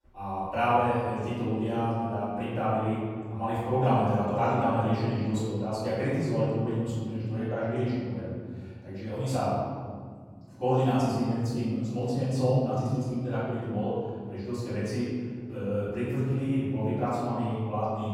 A práve títo ľudia teda pripravili a mali v programe teda to radikálne riešenie židovskej otázky a kritizovali tú uvedenú skupinu, že to nedokáže vyriešiť poriadne. Takže oni sa v koordinácii s tým nemeckým zmocnencom, nacistickým teda, ktorý tu bol pre židovské veci, pritvrdili, bol vypracovaný vládny,